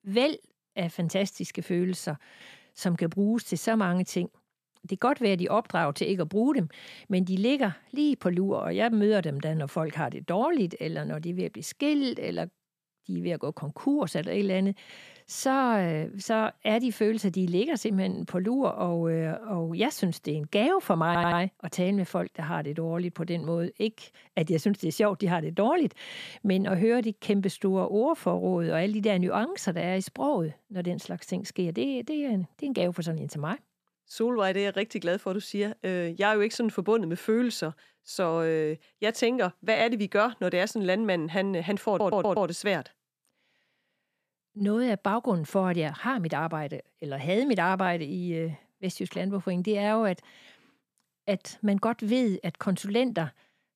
vel af fantastiske følelser, som kan bruges til så mange ting. Det kan godt være, at de opdrager til ikke at bruge dem, men de ligger lige på lur, og jeg møder dem da, når folk har det dårligt, eller når de er ved at blive skilt, eller ved at gå konkurs eller et eller andet, så, så er de følelser, de ligger simpelthen på lur, og, og jeg synes, det er en gave for mig at tale med folk, der har det dårligt på den måde. Ikke at jeg synes, det er sjovt, de har det dårligt, men at høre de kæmpe store ordforråd og alle de der nuancer, der er i sproget, når den slags ting sker, det, det, er en, det er en gave for sådan en til mig. Solvej, det er jeg rigtig glad for, at du siger. Jeg er jo ikke sådan forbundet med følelser, så jeg tænker, hvad er det, vi gør, når det er sådan en landmand, han, han får det svært? Noget af baggrunden for, at jeg har mit arbejde, eller havde mit arbejde i øh, Vestjysk Landborg, foring, det er jo, at at man godt ved, at konsulenter,